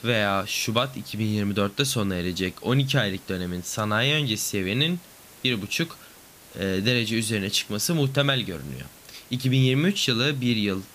veya Şubat 2024'te sona erecek 12 aylık dönemin sanayi öncesi seviyenin 1.5 buçuk. Derece üzerine çıkması muhtemel görünüyor. 2023 yılı bir yıl